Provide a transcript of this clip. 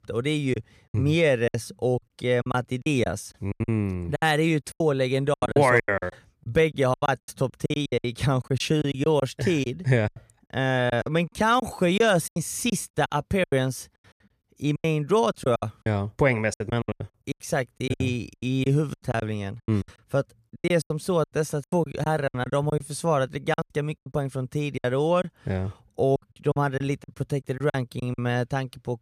det och det är ju mm. Mieres och eh, Mati Diaz. Mm. Det här är ju två legendarer som bägge har varit topp 10 i kanske 20 års tid. yeah. eh, men kanske gör sin sista appearance i main draw tror jag. Yeah. Poängmässigt menar du? Exakt, yeah. i, i huvudtävlingen. Mm. För att det är som så att dessa två herrarna, de har ju försvarat ganska mycket poäng från tidigare år. Yeah och de hade lite protected ranking med tanke på